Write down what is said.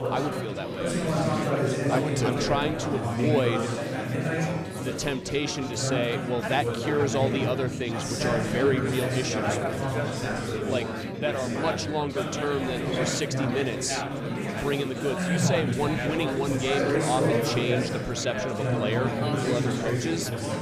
I would feel that way, I think. Mm-hmm. I would too. I'm trying to avoid the temptation to say, well, that cures all the other things, which are very real issues for him, like that are much longer term than over 60 minutes. Bring in the goods. You say one, winning one game can often change the perception of a player or other coaches.